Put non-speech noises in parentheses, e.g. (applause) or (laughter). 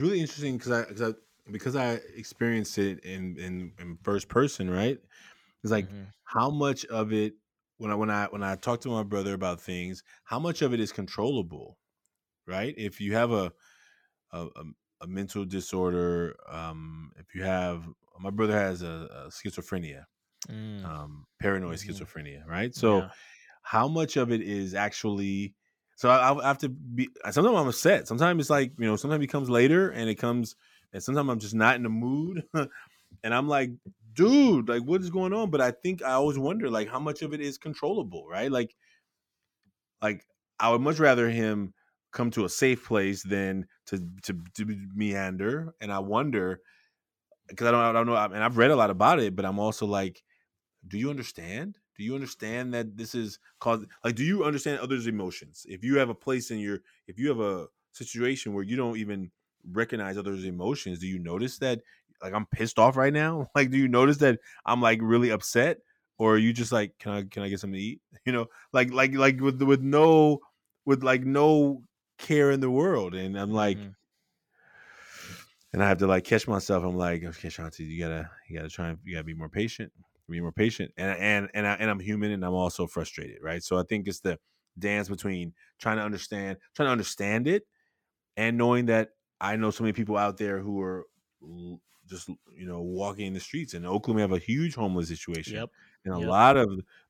really interesting because I, I because I experienced it in in in first person, right it's like mm-hmm. how much of it, when I when I when I talk to my brother about things, how much of it is controllable, right? If you have a a, a mental disorder, um, if you have my brother has a, a schizophrenia, mm. um, paranoid mm. schizophrenia, right? So, yeah. how much of it is actually? So I, I have to be. Sometimes I'm upset. Sometimes it's like you know. Sometimes it comes later, and it comes, and sometimes I'm just not in the mood, (laughs) and I'm like dude like what is going on but i think i always wonder like how much of it is controllable right like like i would much rather him come to a safe place than to to, to meander and i wonder cuz i don't i don't know and i've read a lot about it but i'm also like do you understand do you understand that this is cause like do you understand others emotions if you have a place in your if you have a situation where you don't even recognize others emotions do you notice that like I'm pissed off right now? Like do you notice that I'm like really upset? Or are you just like, Can I can I get something to eat? You know? Like like like with with no with like no care in the world. And I'm like mm-hmm. and I have to like catch myself. I'm like, okay, Shanti, you gotta you gotta try and, you gotta be more patient. Be more patient. And, and, and I and and I'm human and I'm also frustrated, right? So I think it's the dance between trying to understand trying to understand it and knowing that I know so many people out there who are just you know walking in the streets in oakland we have a huge homeless situation yep. and a yep. lot of